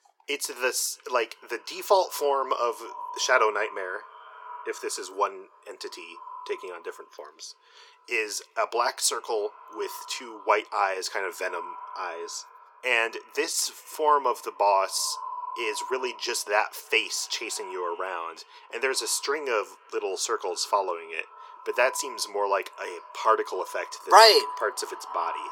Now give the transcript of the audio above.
it's this like the default form of Shadow Nightmare. If this is one entity. Taking on different forms, is a black circle with two white eyes, kind of venom eyes. And this form of the boss is really just that face chasing you around. And there's a string of little circles following it, but that seems more like a particle effect than right. like parts of its body.